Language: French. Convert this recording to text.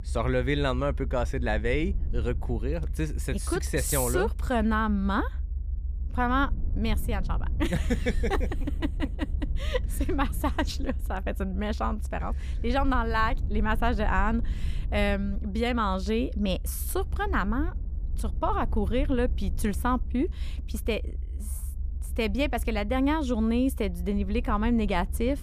se relever le lendemain un peu cassé de la veille, recourir, cette Écoute, succession-là? surprenamment, vraiment, merci Anne-Charlotte. Ces massages-là, ça a fait une méchante différence. Les jambes dans le lac, les massages de Anne, euh, bien manger, mais surprenamment, tu repars à courir, là, puis tu le sens plus, puis c'était... C'était bien parce que la dernière journée, c'était du dénivelé quand même négatif.